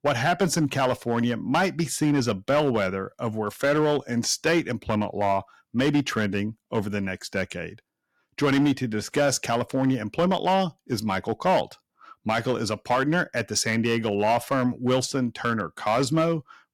what happens in california might be seen as a bellwether of where federal and state employment law may be trending over the next decade joining me to discuss california employment law is michael kalt michael is a partner at the san diego law firm wilson turner cosmo